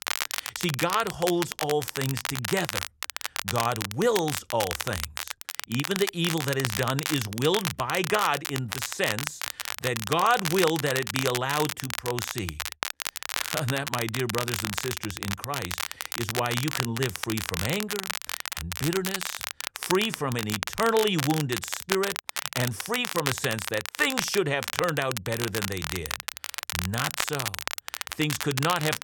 See, God holds all things together. God wills all things. Even the evil that is done is willed by God in the sense that God willed that it be allowed to proceed. And that, my dear brothers and sisters in Christ, is why you can live free from anger and bitterness, free from an eternally wounded spirit, and free from a sense that things should have turned out better than they did. Not so. Things could not have